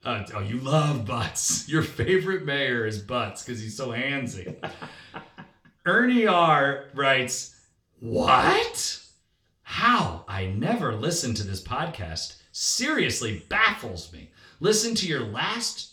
Uh, oh, you love butts. Your favorite mayor is butts because he's so handsy. Ernie R. writes, What? How I never listened to this podcast seriously baffles me. Listen to your last